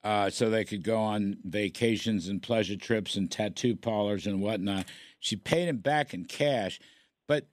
uh so they could go on vacations and pleasure trips and tattoo parlors and whatnot. She paid him back in cash. But